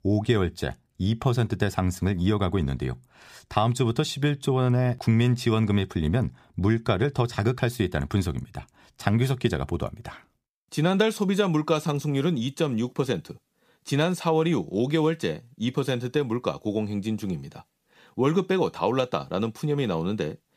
5개월째 2%대 상승을 이어가고 있는데요. 다음 주부터 11조 원의 국민 지원금이 풀리면 물가를 더 자극할 수 있다는 분석입니다. 장규석 기자가 보도합니다. 지난달 소비자 물가 상승률은 2.6%. 지난 4월 이후 5개월째 2%대 물가 고공행진 중입니다. 월급 빼고 다 올랐다 라는 푸념이 나오는데